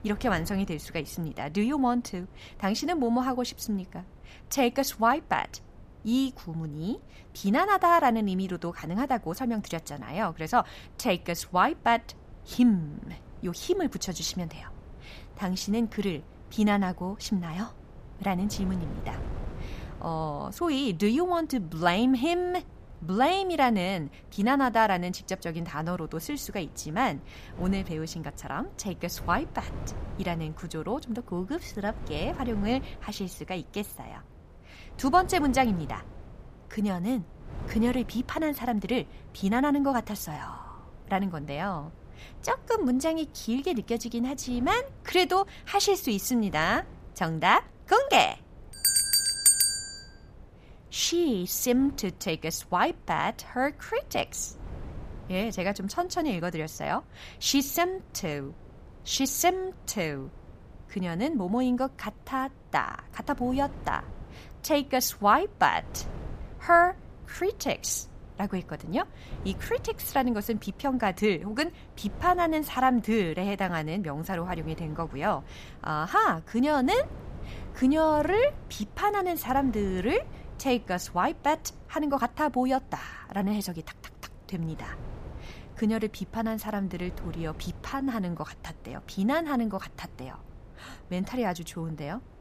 이렇게 완성이 될 수가 있습니다. Do you want to? 당신은 뭐뭐 하고 싶습니까? Take a swipe at 이 구문이 비난하다라는 의미로도 가능하다고 설명드렸잖아요. 그래서 take a swipe at him 요 힘을 붙여주시면 돼요. 당신은 그를 비난하고 싶나요? 라는 질문입니다. 어, 소위 Do you want to blame him? blame 이라는 비난하다 라는 직접적인 단어로도 쓸 수가 있지만 오늘 배우신 것처럼 take a swipe at 이라는 구조로 좀더 고급스럽게 활용을 하실 수가 있겠어요. 두 번째 문장입니다. 그녀는 그녀를 비판한 사람들을 비난하는 것 같았어요. 라는 건데요. 조금 문장이 길게 느껴지긴 하지만 그래도 하실 수 있습니다. 정답 공개! She seemed to take a swipe at her critics 예 제가 좀 천천히 읽어드렸어요 (she seemed to) (she seemed to) 그녀는 모모인 것 같았다 같아 보였다 (take a swipe at her critics) 라고 했거든요 이 critics 라는 것은 비평가들 혹은 비판하는 사람들에 해당하는 명사로 활용이 된거고요 아하 그녀는 그녀를 비판하는 사람들을 Take a swipe at 하는 것 같아 보였다라는 해석이 탁탁탁 됩니다. 그녀를 비판한 사람들을 도리어 비판하는 것 같았대요. 비난하는 것 같았대요. 멘탈이 아주 좋은데요?